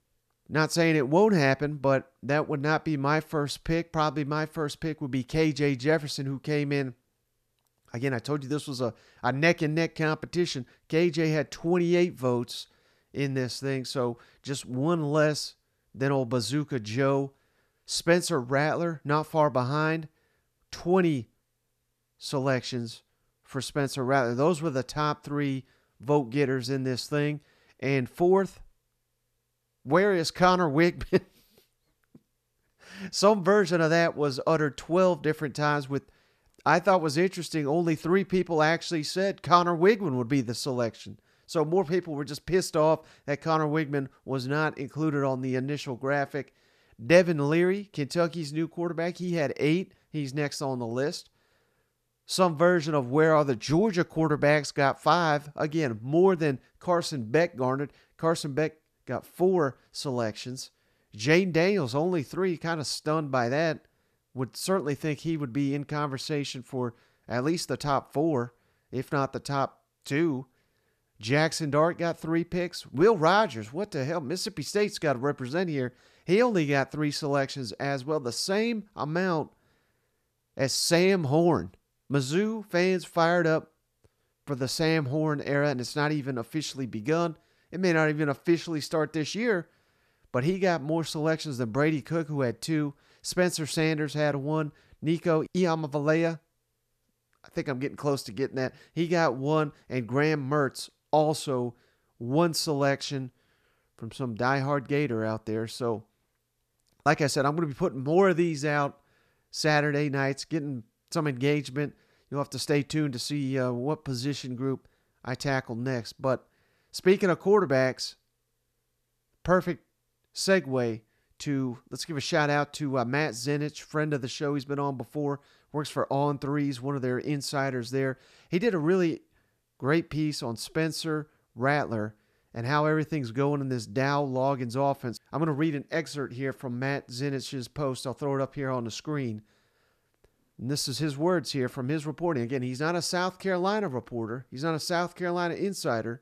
Not saying it won't happen, but that would not be my first pick. Probably my first pick would be KJ Jefferson, who came in. Again, I told you this was a, a neck and neck competition. KJ had 28 votes in this thing, so just one less than old Bazooka Joe. Spencer Rattler, not far behind, 20 selections for Spencer Rattler. Those were the top three vote getters in this thing. And fourth where is connor wigman? some version of that was uttered 12 different times with i thought was interesting. only three people actually said connor wigman would be the selection. so more people were just pissed off that connor wigman was not included on the initial graphic. devin leary, kentucky's new quarterback, he had eight. he's next on the list. some version of where are the georgia quarterbacks got five. again, more than carson beck garnet. carson beck got four selections. jane daniels only three kind of stunned by that. would certainly think he would be in conversation for at least the top four, if not the top two. jackson dart got three picks. will rogers, what the hell mississippi state's got to represent here. he only got three selections as well. the same amount as sam horn. mizzou fans fired up for the sam horn era and it's not even officially begun. It may not even officially start this year, but he got more selections than Brady Cook, who had two. Spencer Sanders had one. Nico Iamavalea, I think I'm getting close to getting that. He got one. And Graham Mertz also one selection from some diehard gator out there. So, like I said, I'm going to be putting more of these out Saturday nights, getting some engagement. You'll have to stay tuned to see uh, what position group I tackle next. But. Speaking of quarterbacks, perfect segue to let's give a shout out to uh, Matt Zenich, friend of the show. He's been on before, works for On Threes, one of their insiders there. He did a really great piece on Spencer Rattler and how everything's going in this Dow Loggins offense. I'm going to read an excerpt here from Matt Zenich's post. I'll throw it up here on the screen. And this is his words here from his reporting. Again, he's not a South Carolina reporter, he's not a South Carolina insider.